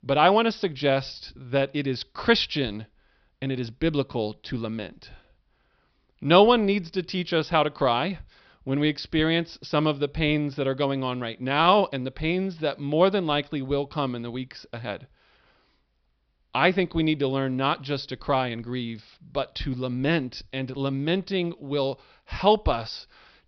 But I want to suggest that it is Christian and it is biblical to lament. No one needs to teach us how to cry when we experience some of the pains that are going on right now and the pains that more than likely will come in the weeks ahead. I think we need to learn not just to cry and grieve, but to lament. And lamenting will help us